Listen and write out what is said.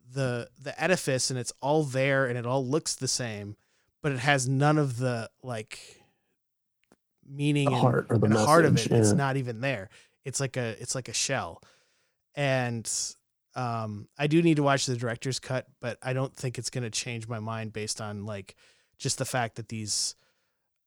the the the edifice, and it's all there, and it all looks the same, but it has none of the like meaning the heart and, or the and message, heart of it. Yeah. It's not even there. It's like a it's like a shell, and. Um, I do need to watch the director's cut, but I don't think it's gonna change my mind based on like just the fact that these,